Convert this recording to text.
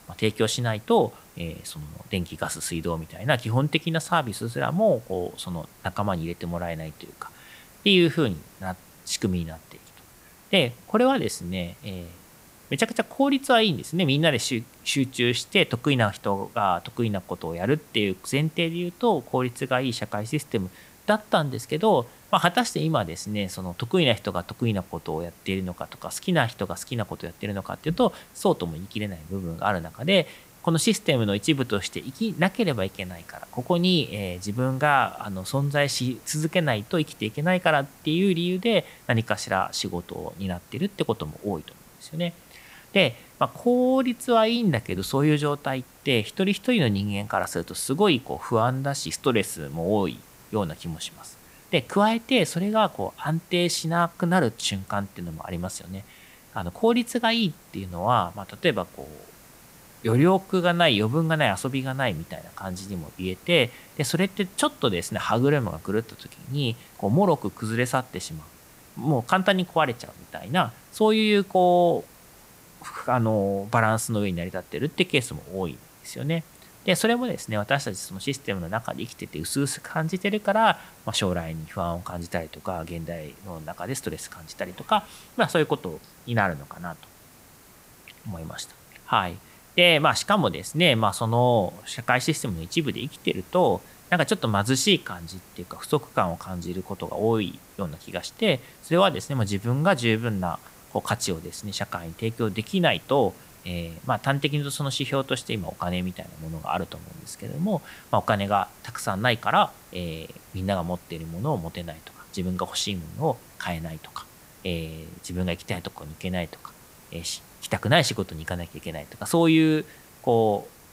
を提供しないと、えー、その電気、ガス、水道みたいな基本的なサービスすらも、その仲間に入れてもらえないというか、っていうふうにな、仕組みになっていると。で、これはですね、えーめちゃくちゃ効率はいいんですね。みんなで集中して得意な人が得意なことをやるっていう前提で言うと効率がいい社会システムだったんですけど、まあ果たして今ですね、その得意な人が得意なことをやっているのかとか好きな人が好きなことをやっているのかっていうと、そうとも言い切れない部分がある中で、このシステムの一部として生きなければいけないから、ここに自分が存在し続けないと生きていけないからっていう理由で何かしら仕事になってるってことも多いと思うんですよね。で、まあ、効率はいいんだけどそういう状態って一人一人の人間からするとすごいこう不安だしストレスも多いような気もします。で、加えてそれがこう安定しなくなる瞬間っていうのもありますよね。あの効率がいいっていうのは、まあ、例えばこう、余力がない、余分がない、遊びがないみたいな感じにも言えて、で、それってちょっとですね、歯車が狂った時に、こう、ろく崩れ去ってしまう。もう簡単に壊れちゃうみたいな、そういう、こう、あの、バランスの上に成り立ってるってケースも多いんですよね。で、それもですね、私たちそのシステムの中で生きてて薄々感じてるから、まあ、将来に不安を感じたりとか、現代の中でストレス感じたりとか、まあそういうことになるのかなと思いました。はい。で、まあ、しかもですね、まあ、その社会システムの一部で生きてると、なんかちょっと貧しい感じっていうか、不足感を感じることが多いような気がして、それはですね、まあ、自分が十分なこう価値をですね、社会に提供できないと、えー、まあ、端的にその指標として今お金みたいなものがあると思うんですけれども、まあ、お金がたくさんないから、えー、みんなが持っているものを持てないとか、自分が欲しいものを買えないとか、えー、自分が行きたいところに行けないとか、えー、来たくない仕事に行かなきゃいけないとか、そういう、こう